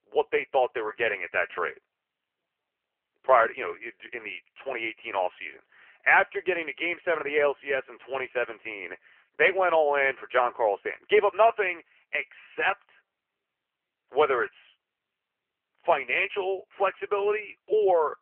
What they thought they were getting at that trade, prior to you know in the 2018 offseason. after getting to Game Seven of the ALCS in 2017, they went all in for John Carl Stanton, gave up nothing except whether it's financial flexibility or